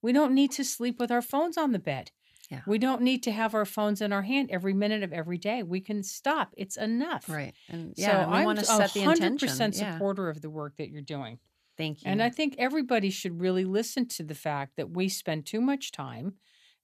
we don't need to sleep with our phones on the bed yeah. we don't need to have our phones in our hand every minute of every day we can stop it's enough right and yeah, so i want to set 100% the 100% supporter yeah. of the work that you're doing Thank you. And I think everybody should really listen to the fact that we spend too much time